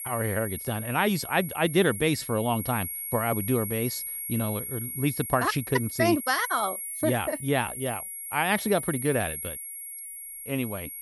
her hair gets done and i use i i did her base for a long time before i would do her base you know or at least the part she couldn't think, see wow yeah yeah yeah i actually got pretty good at it but anyway